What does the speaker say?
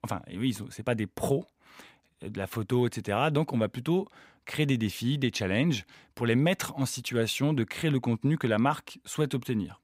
enfin et oui c'est pas des pros de la photo etc donc on va plutôt créer des défis des challenges pour les mettre en situation de créer le contenu que la marque souhaite obtenir